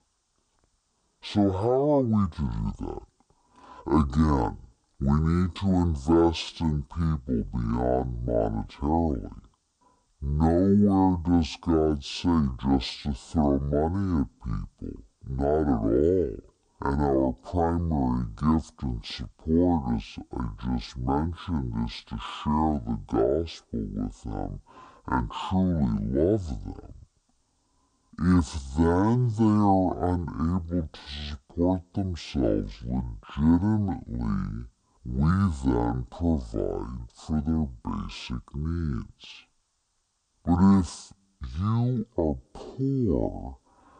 so how are we to do that again we need to invest in people beyond monetarily Nowhere does God say just to throw money at people, not at all. And our primary gift and support, as I just mentioned, is to share the gospel with them and truly love them. If then they are unable to support themselves legitimately, we then provide for their basic needs. But if you are poor,